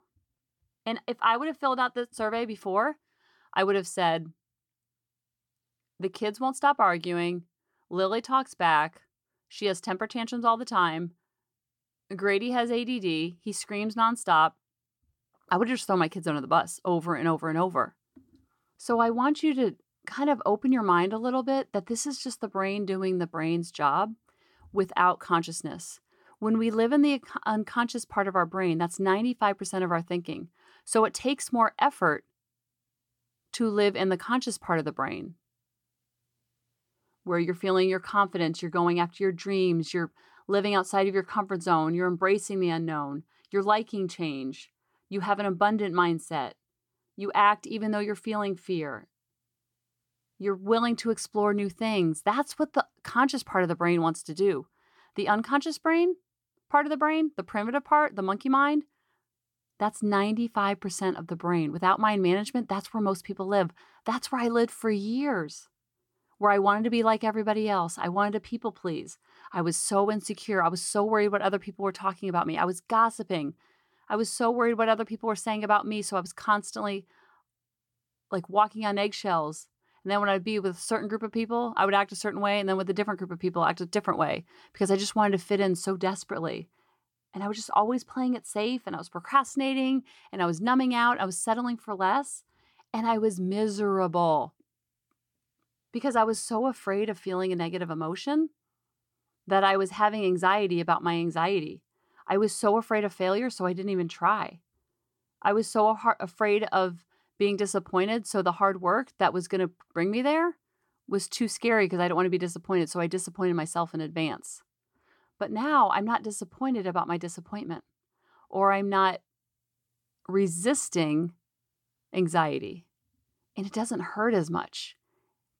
And if I would have filled out this survey before, I would have said the kids won't stop arguing. Lily talks back. She has temper tantrums all the time. Grady has ADD. He screams nonstop. I would just throw my kids under the bus over and over and over. So, I want you to kind of open your mind a little bit that this is just the brain doing the brain's job without consciousness. When we live in the unconscious part of our brain, that's 95% of our thinking. So, it takes more effort to live in the conscious part of the brain where you're feeling your confidence, you're going after your dreams, you're living outside of your comfort zone, you're embracing the unknown, you're liking change, you have an abundant mindset. You act even though you're feeling fear. You're willing to explore new things. That's what the conscious part of the brain wants to do. The unconscious brain, part of the brain, the primitive part, the monkey mind, that's 95% of the brain. Without mind management, that's where most people live. That's where I lived for years, where I wanted to be like everybody else. I wanted to people please. I was so insecure. I was so worried what other people were talking about me. I was gossiping. I was so worried what other people were saying about me. So I was constantly like walking on eggshells. And then when I'd be with a certain group of people, I would act a certain way. And then with a different group of people, act a different way because I just wanted to fit in so desperately. And I was just always playing it safe and I was procrastinating and I was numbing out. I was settling for less. And I was miserable because I was so afraid of feeling a negative emotion that I was having anxiety about my anxiety. I was so afraid of failure, so I didn't even try. I was so har- afraid of being disappointed, so the hard work that was gonna bring me there was too scary because I don't wanna be disappointed, so I disappointed myself in advance. But now I'm not disappointed about my disappointment, or I'm not resisting anxiety. And it doesn't hurt as much,